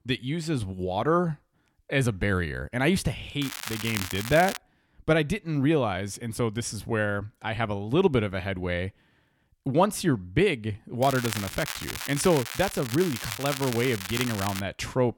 that uses water as a barrier. And I used to hate the games did that, but I didn't realize. And so this is where I have a little bit of a headway. Once you're big, water doesn't affect you. And so that's a really clever way of getting around that